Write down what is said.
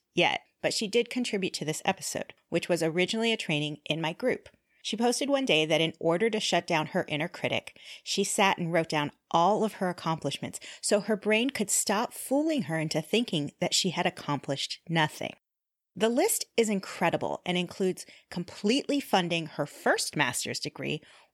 yet, but she did contribute to this episode, which was originally a training in my group. She posted one day that in order to shut down her inner critic, she sat and wrote down all of her accomplishments so her brain could stop fooling her into thinking that she had accomplished nothing. The list is incredible and includes completely funding her first master's degree